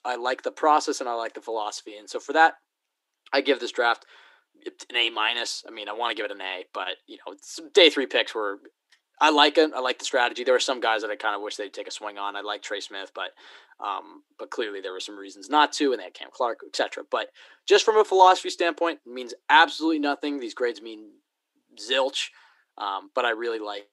I like the process and I like the philosophy. And so for that, I give this draft an A minus. I mean, I want to give it an A, but you know, it's day three picks were I like it. I like the strategy. There were some guys that I kind of wish they'd take a swing on. I like Trey Smith, but um, but clearly there were some reasons not to. And they had Cam Clark, etc. But just from a philosophy standpoint, it means absolutely nothing. These grades mean zilch. Um, but I really